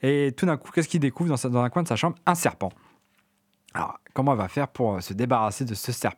et tout d'un coup, qu'est-ce qu'il découvre dans, sa, dans un coin de sa chambre Un serpent. Alors, comment on va faire pour se débarrasser de ce